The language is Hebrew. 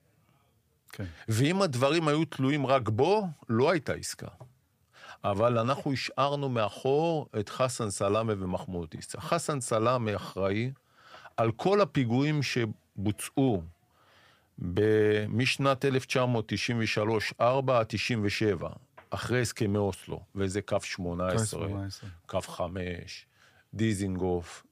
כן. ואם הדברים היו תלויים רק בו, לא הייתה עסקה. אבל אנחנו השארנו מאחור את חסן סלאמה ומחמוד עיסא. חסן סלאמה אחראי. על כל הפיגועים שבוצעו משנת 1993, 4 עד 1997, אחרי הסכמי אוסלו, וזה קו 18, 19. קו 5, דיזינגוף,